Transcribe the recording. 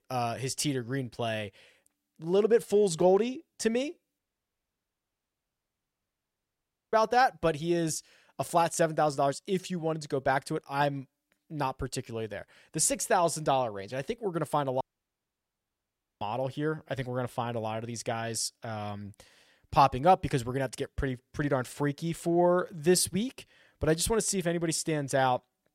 his teeter green play a little bit fool's goldy to me about that but he is a flat seven thousand dollars if you wanted to go back to it I'm not particularly there. The six thousand dollar range. I think we're gonna find a lot model here. I think we're gonna find a lot of these guys um popping up because we're gonna have to get pretty pretty darn freaky for this week. But I just want to see if anybody stands out